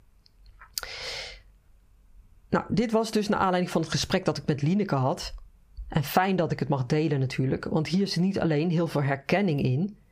Nou, dit was dus naar aanleiding van het gesprek dat ik met Lineke had. En fijn dat ik het mag delen, natuurlijk, want hier zit niet alleen heel veel herkenning in,